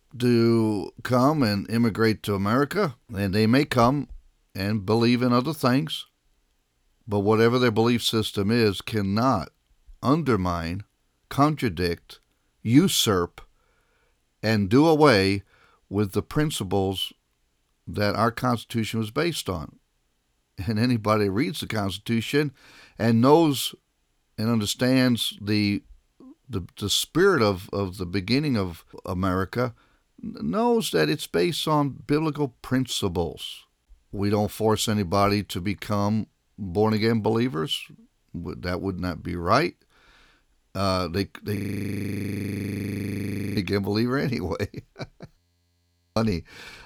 to come and immigrate to America, and they may come and believe in other things, but whatever their belief system is cannot undermine, contradict, usurp, and do away with the principles that our Constitution was based on. And anybody reads the Constitution and knows and understands the, the, the spirit of, of the beginning of America knows that it's based on biblical principles. We don't force anybody to become born again believers, that would not be right. Uh, they, they, again believer anyway. funny.